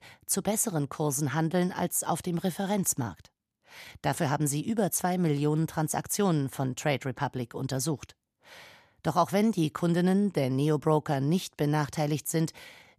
zu besseren Kursen handeln als auf dem Referenzmarkt. Dafür haben sie über zwei Millionen Transaktionen von Trade Republic untersucht. Doch auch wenn die Kundinnen der Neobroker nicht benachteiligt sind,